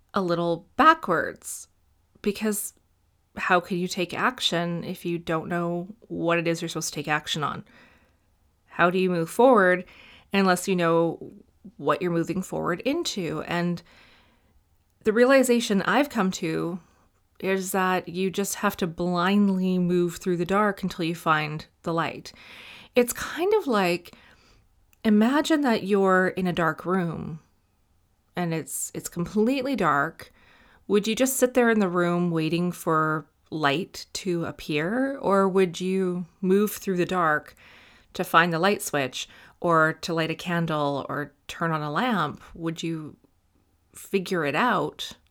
a little backwards because how can you take action if you don't know what it is you're supposed to take action on how do you move forward unless you know what you're moving forward into and the realization i've come to is that you just have to blindly move through the dark until you find the light it's kind of like imagine that you're in a dark room and it's it's completely dark would you just sit there in the room waiting for light to appear or would you move through the dark to find the light switch or to light a candle or turn on a lamp, would you figure it out